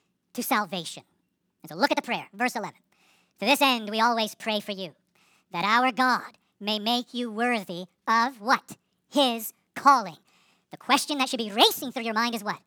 to salvation. And so look at the prayer. Verse 11. To this end, we always pray for you, that our God may make you worthy of what? His calling. The question that should be racing through your mind is what?